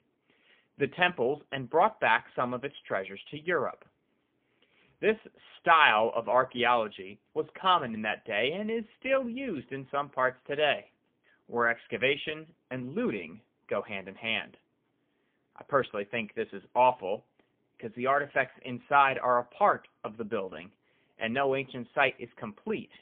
the temples and brought back some of its treasures to Europe. This style of archaeology was common in that day and is still used in some parts today, where excavation and looting go hand in hand. I personally think this is awful, because the artifacts inside are a part of the building, and no ancient site is complete